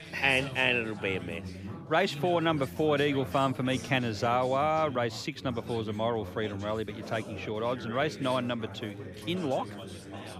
and, and and it'll be a mess race four number four at eagle farm for me kanazawa race six number four is a moral freedom rally but you're taking short odds and race nine number two kinlock